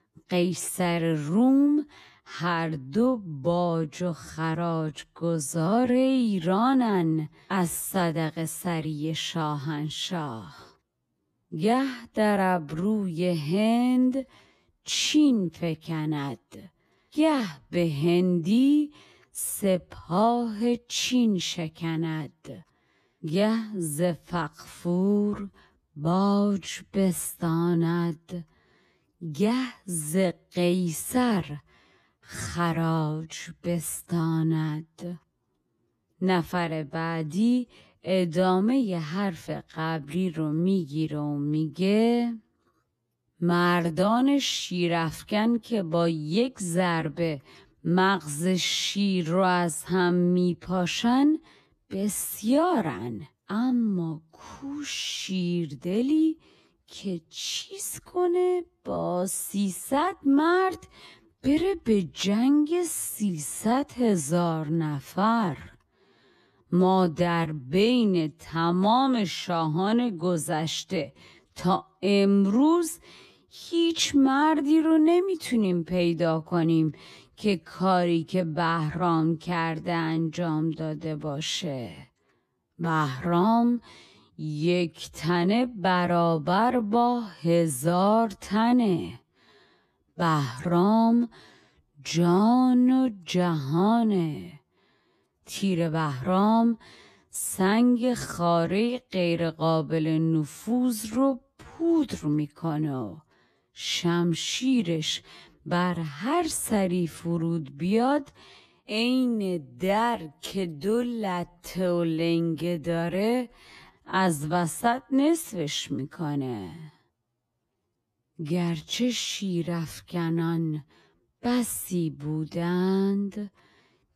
قیصر روم هر دو باج و خراج گذار ایرانن از صدق سری شاهنشاه گه در ابروی هند چین فکند گه به هندی سپاه چین شکند گهز ز فقفور باج بستاند گه ز قیصر خراج بستاند نفر بعدی ادامه ی حرف قبلی رو میگیره و میگه مردان شیرفکن که با یک ضربه مغز شیر رو از هم میپاشن بسیارن اما کو شیردلی که چیز کنه با 300 مرد بره به جنگ سیصد هزار نفر ما در بین تمام شاهان گذشته تا امروز هیچ مردی رو نمیتونیم پیدا کنیم که کاری که بهرام کرده انجام داده باشه بهرام یک تنه برابر با هزار تنه بهرام جان و جهانه تیر بهرام سنگ خاره غیرقابل قابل نفوذ رو پودر میکنه شمشیرش بر هر سری فرود بیاد عین در که دو لطه و لنگه داره از وسط نصفش میکنه گرچه شیرفکنان بسی بودند